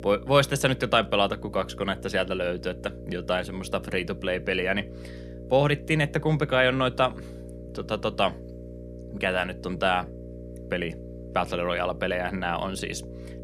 voisi tässä nyt jotain pelata, kun kaksi konetta sieltä löytyy, että jotain semmoista free-to-play-peliä, niin pohdittiin, että kumpikaan ei ole noita, tota, tota mikä tää nyt on tämä peli, Battle Royale-pelejä nämä on siis.